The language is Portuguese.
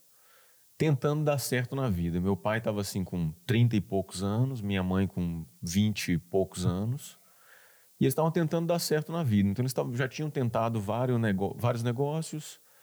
tentando dar certo na vida. Meu pai estava assim com 30 e poucos anos, minha mãe com 20 e poucos anos. E eles estavam tentando dar certo na vida. Então eles tavam, já tinham tentado vários, negó, vários negócios.